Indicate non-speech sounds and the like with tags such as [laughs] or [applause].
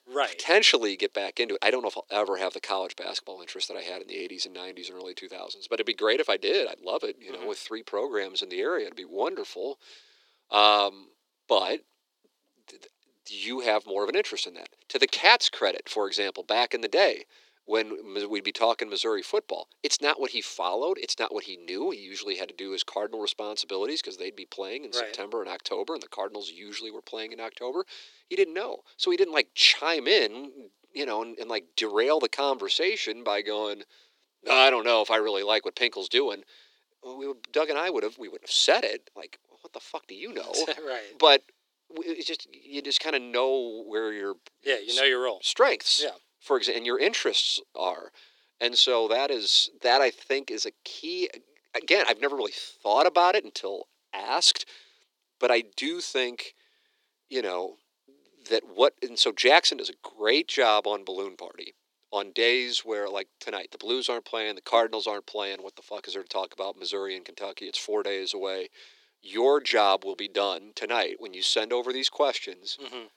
right. potentially get back into it i don't know if i'll ever have the college basketball interest that i had in the 80s and 90s and early 2000s but it'd be great if i did i'd love it you mm-hmm. know with three programs in the area it'd be wonderful um, but th- th- you have more of an interest in that to the cats credit for example back in the day when we'd be talking Missouri football, it's not what he followed. It's not what he knew. He usually had to do his Cardinal responsibilities because they'd be playing in right. September and October, and the Cardinals usually were playing in October. He didn't know, so he didn't like chime in, you know, and, and like derail the conversation by going, "I don't know if I really like what Pinkel's doing." We would, Doug and I would have, we would have said it, like, well, "What the fuck do you know?" [laughs] right. But it's just you just kind of know where your yeah you know your role strengths yeah. For exa- and your interests are and so that is that i think is a key again i've never really thought about it until asked but i do think you know that what and so jackson does a great job on balloon party on days where like tonight the blues aren't playing the cardinals aren't playing what the fuck is there to talk about missouri and kentucky it's four days away your job will be done tonight when you send over these questions